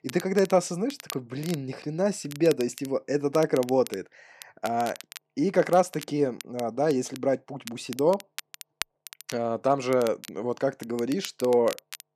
И ты когда это осознаешь, такой, блин, ни хрена себе, то есть его, это так работает. И как раз-таки, да, если брать путь Бусидо, там же, вот как ты говоришь, что...